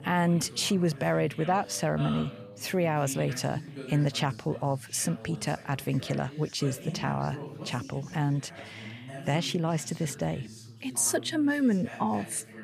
And she was buried without ceremony three hours later in the chapel of St. Peter Advincula, which is the tower. Chapel and there she lies to this day. It's such a moment of